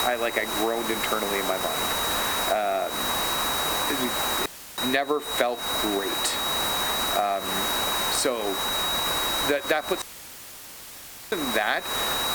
I like I groaned internally in my mind. um It, never felt great. Um so that that puts than that